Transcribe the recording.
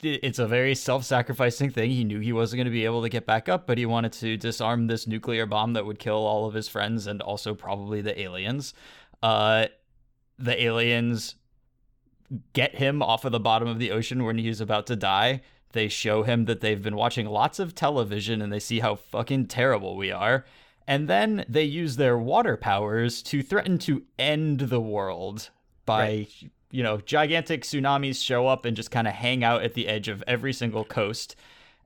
it's a very self-sacrificing thing. He knew he wasn't going to be able to get back up, but he wanted to disarm this nuclear bomb that would kill all of his friends and also probably the aliens. Uh, the aliens get him off of the bottom of the ocean when he's about to die. They show him that they've been watching lots of television and they see how fucking terrible we are. And then they use their water powers to threaten to end the world. By, right. you know, gigantic tsunamis show up and just kind of hang out at the edge of every single coast.